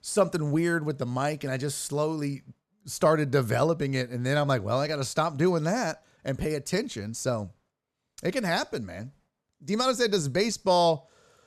something weird with the mic and i just slowly Started developing it, and then I'm like, "Well, I got to stop doing that and pay attention." So, it can happen, man. Dimas said, "Does baseball